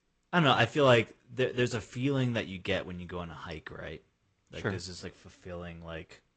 don't know. I feel like there, there's a feeling that you get when you go on a hike, right? Like sure. this is like fulfilling, like